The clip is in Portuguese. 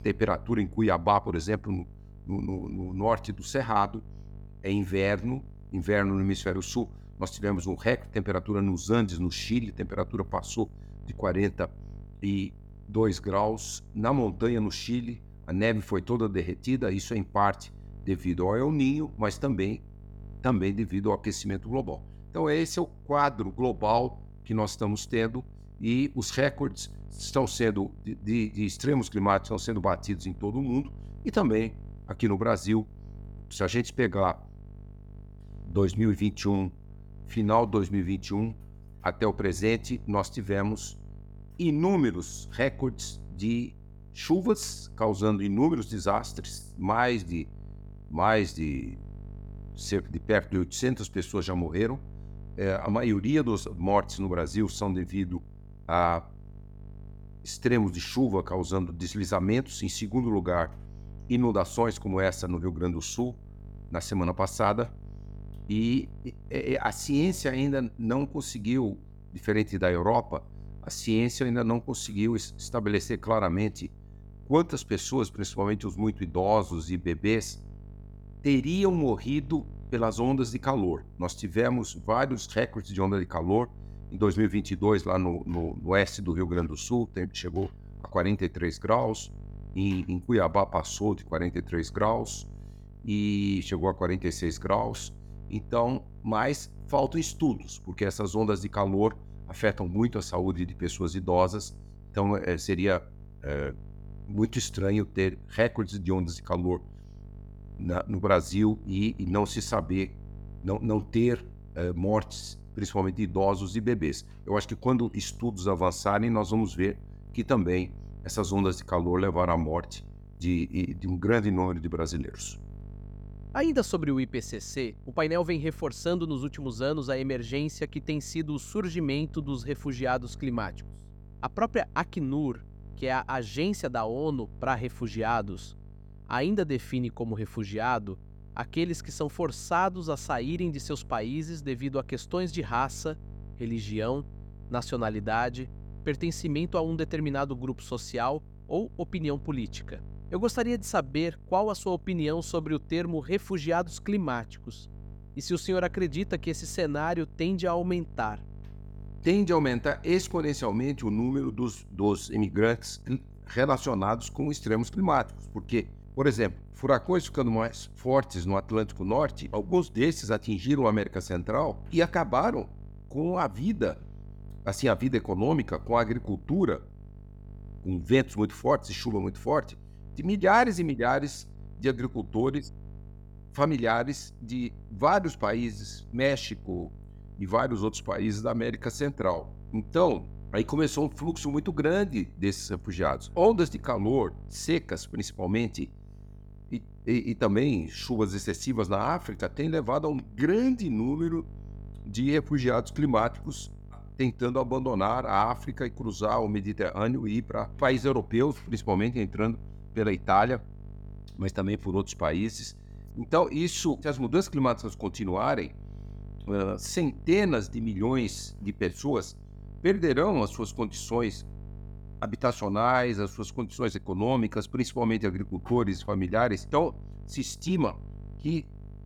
temperatura em Cuiabá, por exemplo, no, no, no norte do Cerrado. É inverno, inverno no hemisfério sul. Nós tivemos um recorde de temperatura nos Andes, no Chile. A temperatura passou de 42 graus na montanha, no Chile. A neve foi toda derretida. Isso é, em parte, devido ao El Ninho, mas também, também devido ao aquecimento global. Então, esse é o quadro global que nós estamos tendo e os recordes estão sendo, de, de extremos climáticos, estão sendo batidos em todo o mundo e também aqui no Brasil. Se a gente pegar 2021, final de 2021, até o presente, nós tivemos inúmeros recordes de chuvas, causando inúmeros desastres, mais de, mais de cerca de perto de 800 pessoas já morreram. É, a maioria dos mortes no Brasil são devido a Extremos de chuva causando deslizamentos. Em segundo lugar, inundações como essa no Rio Grande do Sul, na semana passada. E a ciência ainda não conseguiu, diferente da Europa, a ciência ainda não conseguiu estabelecer claramente quantas pessoas, principalmente os muito idosos e bebês, teriam morrido pelas ondas de calor. Nós tivemos vários recordes de onda de calor. Em 2022, lá no, no, no oeste do Rio Grande do Sul, tem, chegou a 43 graus. Em, em Cuiabá, passou de 43 graus e chegou a 46 graus. Então, mas faltam estudos, porque essas ondas de calor afetam muito a saúde de pessoas idosas. Então, é, seria é, muito estranho ter recordes de ondas de calor na, no Brasil e, e não se saber, não, não ter é, mortes principalmente de idosos e bebês. Eu acho que quando estudos avançarem, nós vamos ver que também essas ondas de calor levaram à morte de, de um grande número de brasileiros. Ainda sobre o IPCC, o painel vem reforçando nos últimos anos a emergência que tem sido o surgimento dos refugiados climáticos. A própria Acnur, que é a agência da ONU para refugiados, ainda define como refugiado aqueles que são forçados a saírem de seus países devido a questões de raça, religião, nacionalidade, pertencimento a um determinado grupo social ou opinião política. Eu gostaria de saber qual a sua opinião sobre o termo refugiados climáticos e se o senhor acredita que esse cenário tende a aumentar. Tende a aumentar exponencialmente o número dos imigrantes dos relacionados com extremos climáticos, porque, por exemplo, Furacões ficando mais fortes no Atlântico Norte, alguns desses atingiram a América Central e acabaram com a vida, assim, a vida econômica, com a agricultura, com ventos muito fortes e chuva muito forte, de milhares e milhares de agricultores, familiares de vários países, México e vários outros países da América Central. Então, aí começou um fluxo muito grande desses refugiados. Ondas de calor, secas, principalmente. E, e também chuvas excessivas na África têm levado a um grande número de refugiados climáticos tentando abandonar a África e cruzar o Mediterrâneo e ir para países europeus, principalmente entrando pela Itália, mas também por outros países. Então, isso, se as mudanças climáticas continuarem, centenas de milhões de pessoas perderão as suas condições. Habitacionais, as suas condições econômicas, principalmente agricultores e familiares. Então, se estima que